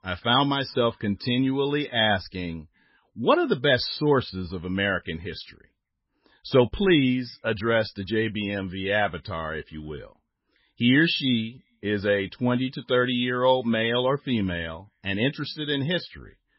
I found myself continually asking, What are the best sources of American history? So please address the JBMV avatar, if you will. He or she is a 20 to 30 year old male or female and interested in history,